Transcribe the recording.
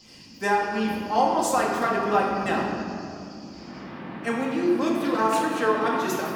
that we've almost like tried to be like, no. And when you look throughout scripture, I mean, just a